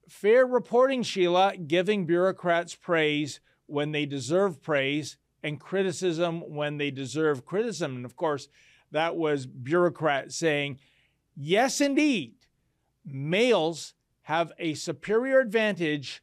Fair reporting, Sheila, giving bureaucrats praise when they deserve praise and criticism when they deserve criticism. And of course, that was bureaucrats saying, Yes, indeed, males have a superior advantage